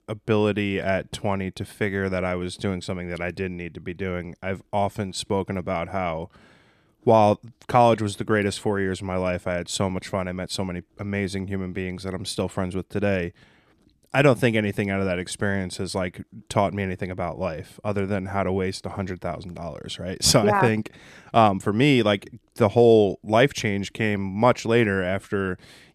ability at 20 to figure that I was doing something that I didn't need to be doing. I've often spoken about how, while college was the greatest four years of my life, I had so much fun. I met so many amazing human beings that I'm still friends with today. I don't think anything out of that experience has like taught me anything about life, other than how to waste a hundred thousand dollars, right? So yeah. I think um, for me, like the whole life change came much later after